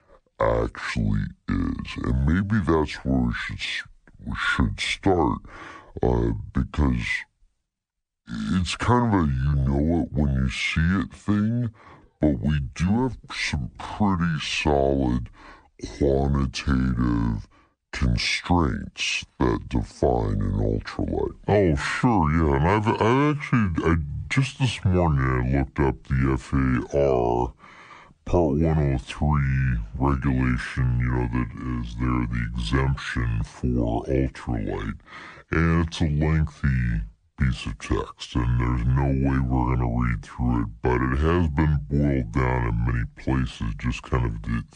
actually is. And maybe that's where we should. Should start uh, because it's kind of a you know it when you see it thing, but we do have some pretty solid quantitative constraints that define an ultralight. Oh sure, yeah, and I've, I've actually I, just this morning I looked up the FAR Part One Hundred Three regulation. You know that is there the exemption for ultralight, and it's a lengthy piece of text, and there's no way we're going to read through it. But it has been boiled down in many places, just kind of to